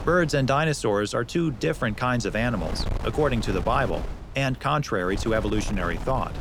Birds and dinosaurs are two different kinds of animals, according to the Bible, and contrary to evolutionary thought.